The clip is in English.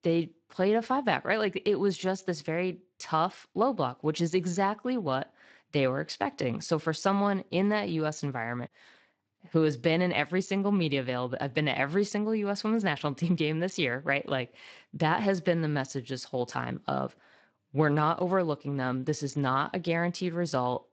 they played a five back, right? Like, it was just this very, tough low block which is exactly what they were expecting. So for someone in that US environment who has been in every single media available, I've been to every single US women's national team game this year, right? Like that has been the message this whole time of we're not overlooking them. This is not a guaranteed result.